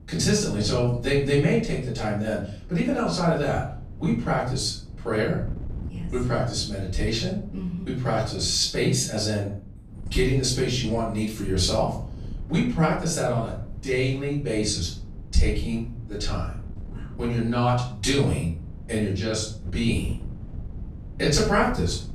consistently. So they they may take the time then. But even outside of that, we practice prayer. Yes. We practice meditation. Mm-hmm. We practice space, as in getting the space you want and need for yourself. We practice that on a daily basis, taking the time. Wow. When you're not doing and you're just being, it's a practice